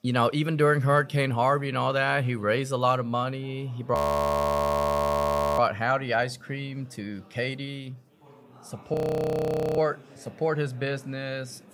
you know, even during Hurricane Harvey and all that, he raised a lot of money. He brought Howdy Ice Cream to Katie support support his business